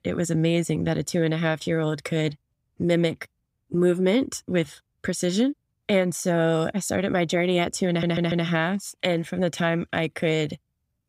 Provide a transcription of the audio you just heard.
it was amazing that a two and a half year old could mimic movement with precision. And so I started my journey at two and a half. And from the time I could